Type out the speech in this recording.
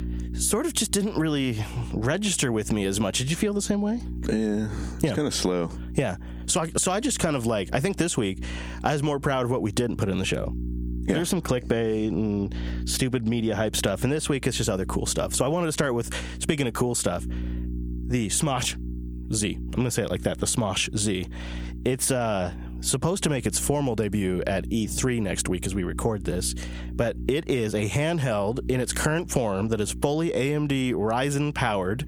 sort of just didn't really register with me as much. Did you feel the same way? Yeah. It's yeah. kind of slow. Yeah. So I, so I just kind of like, I think this week, I was more proud of what we didn't put in the show. Yeah. There's some clickbait and stupid media hype stuff. And this week, it's just other cool stuff. So I wanted to start with, speaking of cool stuff, the Smosh Z. I'm going to say it like that. The Smosh Z. It's uh, supposed to make its formal debut at E3 next week as we record this, but it is a handheld in its current form that is fully AMD Ryzen powered